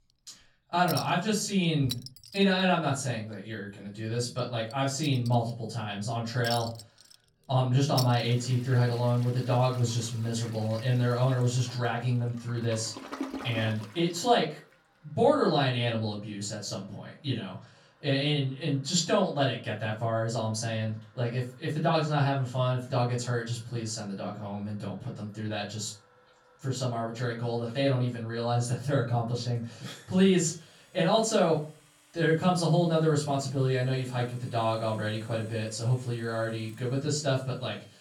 i don't know i've just seen and i'm not saying that you're gonna do this but like i've seen multiple times on trail um, just on my at through hike alone, where the dog was just miserable and their owner was just dragging them through this, and it's like borderline animal abuse at some point, you know. And, and and just don't let it get that far. Is all I'm saying. Like if if the dog's not having fun, if the dog gets hurt, just please send the dog home and don't put them through that just for some arbitrary goal that they don't even realize that they're accomplishing. Please, and also. There comes a whole nother responsibility. I know you've hiked with a dog already quite a bit, so hopefully you're already good with this stuff. But like